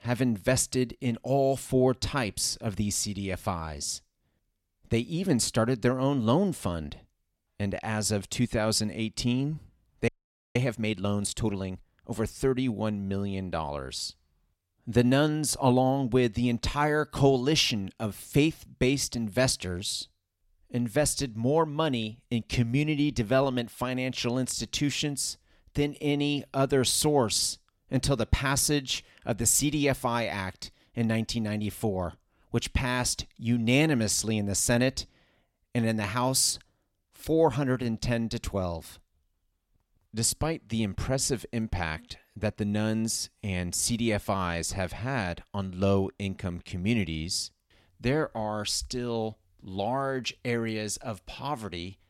have invested in all four types of these CDFIs. They even started their own loan fund, and as of 2018, they have made loans totaling over $31 million. The nuns, along with the entire coalition of faith based investors, invested more money in community development financial institutions than any other source. Until the passage of the CDFI Act in 1994, which passed unanimously in the Senate and in the House 410 to 12. Despite the impressive impact that the nuns and CDFIs have had on low income communities, there are still large areas of poverty